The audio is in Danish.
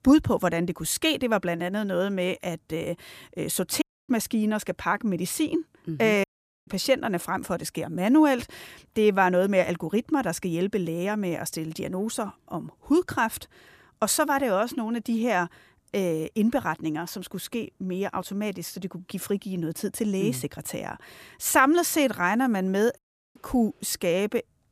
bud på hvordan det kunne ske. Det var blandt andet noget med at sorteringsmaskiner skal pakke medicin. Uh-huh. til patienterne frem for, at det sker manuelt. Det var noget med algoritmer, der skal hjælpe læger med at stille diagnoser om hudkræft. Og så var det også nogle af de her uh, indberetninger, som skulle ske mere automatisk, så de kunne give frigivet noget tid til uh-huh. lægesekretærer. Samlet set regner man med, det kunne skabe